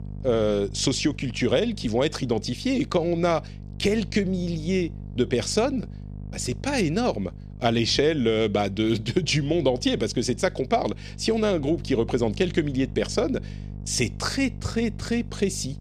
socio-culturelles qui vont être identifiées. Et quand on a quelques milliers de personnes, bah, ce n'est pas énorme à l'échelle bah, de, de, du monde entier parce que c'est de ça qu'on parle. Si on a un groupe qui représente quelques milliers de personnes, c'est très très très précis.